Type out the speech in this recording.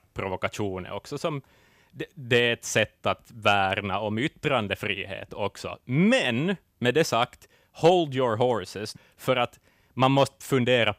provokation är också som... Det, det är ett sätt att värna om yttrandefrihet också. Men, med det sagt, hold your horses, för att... Man måste fundera